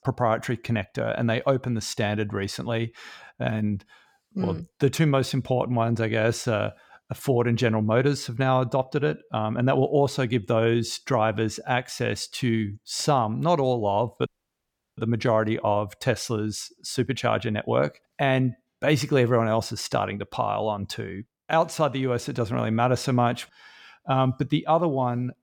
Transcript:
proprietary connector and they opened the standard recently. And well, mm. the two most important ones, I guess, uh, Ford and General Motors have now adopted it. Um, and that will also give those drivers access to some, not all of, but the majority of Tesla's supercharger network. And basically everyone else is starting to pile on too. Outside the US, it doesn't really matter so much. Um, but the other one